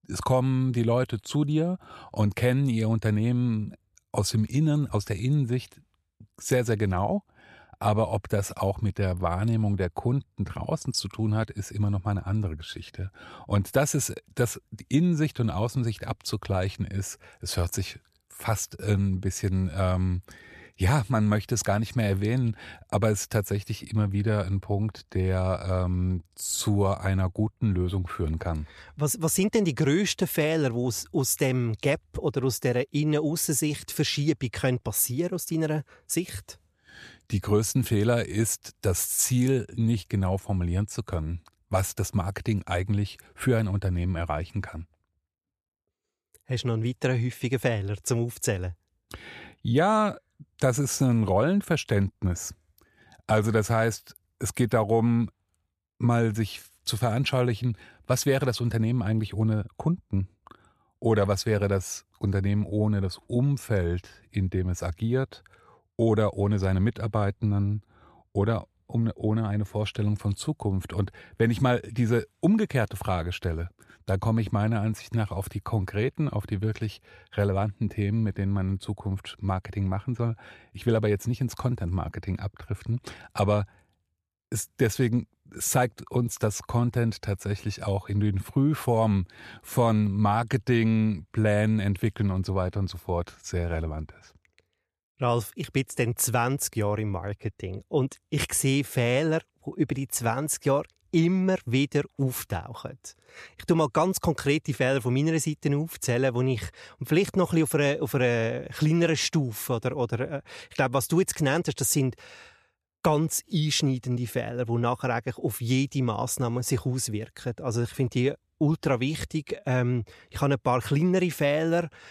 es kommen die Leute zu dir und kennen ihr Unternehmen aus dem innen aus der Innensicht sehr, sehr genau. Aber ob das auch mit der Wahrnehmung der Kunden draußen zu tun hat, ist immer noch mal eine andere Geschichte. Und das ist, dass, es, dass die Innensicht und Außensicht abzugleichen ist, es hört sich fast ein bisschen ähm, ja, man möchte es gar nicht mehr erwähnen, aber es ist tatsächlich immer wieder ein Punkt, der ähm, zu einer guten Lösung führen kann. Was, was sind denn die größten Fehler, wo es aus, aus dem Gap oder aus der innen Aussicht Verschiebungen kein passieren aus deiner Sicht? Die größten Fehler ist, das Ziel nicht genau formulieren zu können, was das Marketing eigentlich für ein Unternehmen erreichen kann. Hast du noch einen weiteren häufigen Fehler zum Aufzählen? Ja. Das ist ein Rollenverständnis. Also, das heißt, es geht darum, mal sich zu veranschaulichen, was wäre das Unternehmen eigentlich ohne Kunden? Oder was wäre das Unternehmen ohne das Umfeld, in dem es agiert? Oder ohne seine Mitarbeitenden? Oder ohne. Ohne eine Vorstellung von Zukunft. Und wenn ich mal diese umgekehrte Frage stelle, dann komme ich meiner Ansicht nach auf die konkreten, auf die wirklich relevanten Themen, mit denen man in Zukunft Marketing machen soll. Ich will aber jetzt nicht ins Content Marketing abdriften, aber es deswegen zeigt uns, dass Content tatsächlich auch in den Frühformen von Marketing, Plänen, Entwickeln und so weiter und so fort sehr relevant ist. Ralf, ich bin jetzt denn 20 Jahre im Marketing und ich sehe Fehler, die über die 20 Jahre immer wieder auftauchen. Ich tu mal ganz konkrete Fehler von meiner Seite aufzählen, wo ich vielleicht noch ein auf einer eine kleineren Stufe oder, oder, ich glaube, was du jetzt genannt hast, das sind ganz einschneidende Fehler, wo nachher auf jede Maßnahme sich auswirkt. Also ich finde die ultra wichtig. Ähm, ich habe ein paar kleinere Fehler,